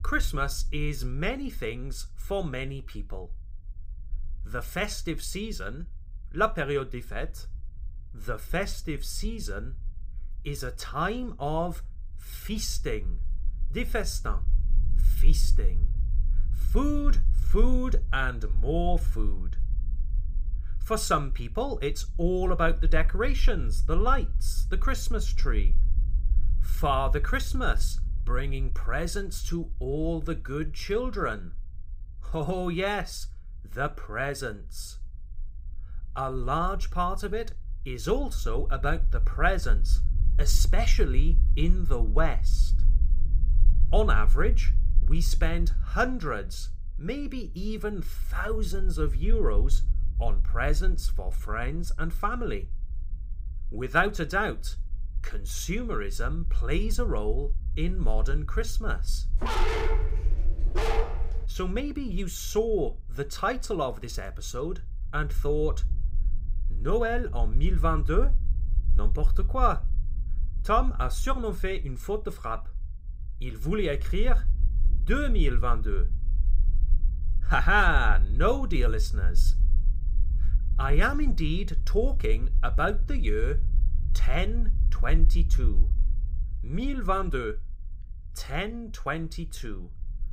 Christmas is many things for many people. The festive season, la période des fêtes, the festive season is a time of feasting, des festins, feasting. Food, food, and more food. For some people, it's all about the decorations, the lights, the Christmas tree. Father Christmas bringing presents to all the good children. Oh, yes, the presents. A large part of it is also about the presents, especially in the West. On average, we spend hundreds, maybe even thousands of euros on presents for friends and family. Without a doubt, consumerism plays a role in modern Christmas. So maybe you saw the title of this episode and thought, Noel en 1022, n'importe quoi. Tom a surnom fait une faute de frappe. Il voulait écrire. Ha ha, no, dear listeners. I am indeed talking about the year 1022. 1022. 1022.